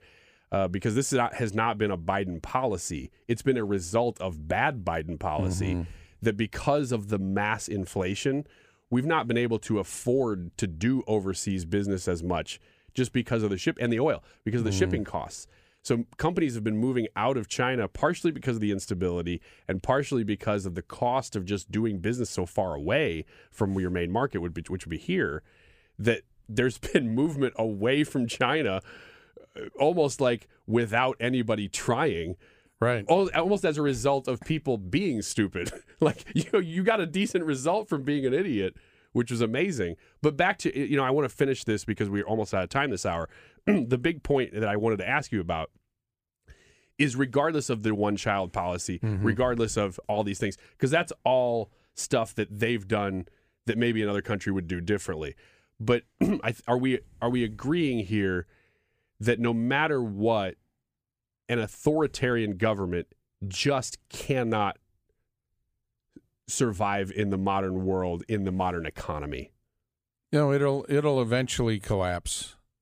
Uh, because this is not, has not been a Biden policy. It's been a result of bad Biden policy mm-hmm. that, because of the mass inflation, we've not been able to afford to do overseas business as much just because of the ship and the oil, because of the mm-hmm. shipping costs. So, companies have been moving out of China, partially because of the instability and partially because of the cost of just doing business so far away from your main market would be, which would be here, that there's been movement away from China almost like without anybody trying, right? almost as a result of people being stupid. Like you know, you got a decent result from being an idiot, which was amazing. But back to, you know, I want to finish this because we're almost out of time this hour. the big point that I wanted to ask you about is regardless of the one child policy, mm-hmm. regardless of all these things, because that's all stuff that they've done that maybe another country would do differently. But are we are we agreeing here? That no matter what, an authoritarian government just cannot survive in the modern world, in the modern economy. You know, it'll, it'll eventually collapse